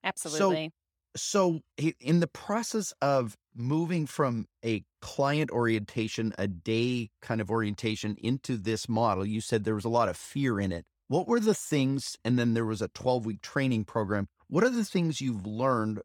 Absolutely. So, so, in the process of moving from a client orientation, a day kind of orientation into this model, you said there was a lot of fear in it. What were the things? And then there was a 12 week training program. What are the things you've learned